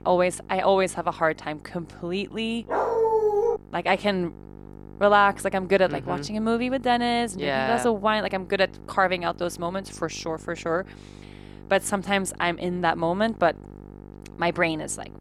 always I always have a hard time completely like I can relax like i'm good at like mm-hmm. watching a movie with dennis and yeah that's a wine like i'm good at carving out those moments for sure for sure but sometimes i'm in that moment but my brain is like